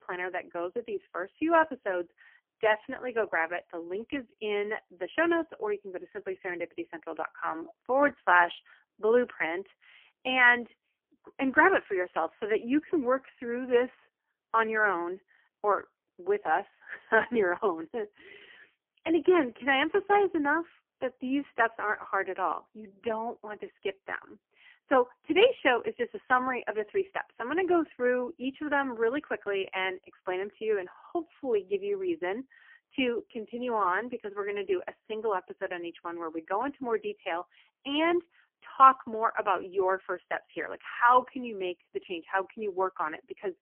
planner that goes with these first few episodes definitely go grab it the link is in the show notes or you can go to simplyserendipitycentral.com forward slash blueprint and and grab it for yourself so that you can work through this on your own or with us on your own And again, can I emphasize enough that these steps aren't hard at all? You don't want to skip them. So, today's show is just a summary of the three steps. So, I'm going to go through each of them really quickly and explain them to you, and hopefully give you reason to continue on because we're going to do a single episode on each one where we go into more detail and talk more about your first steps here. Like, how can you make the change? How can you work on it? Because,